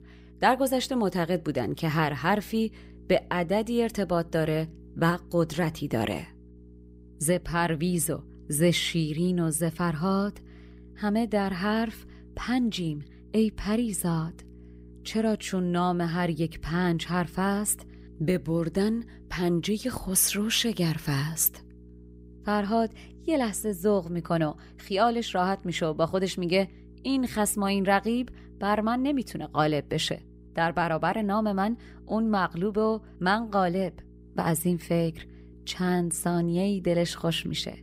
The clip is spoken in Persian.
در گذشته معتقد بودند که هر حرفی به عددی ارتباط داره و قدرتی داره. ز پرویز و ز شیرین و ز فرهاد همه در حرف پنجیم ای پریزاد. چرا چون نام هر یک پنج حرف است به بردن پنجه خسرو شگرف است؟ فرهاد یه لحظه ذوق میکنه و خیالش راحت میشه و با خودش میگه این خسم و این رقیب بر من نمیتونه غالب بشه در برابر نام من اون مغلوب و من غالب و از این فکر چند ثانیه ای دلش خوش میشه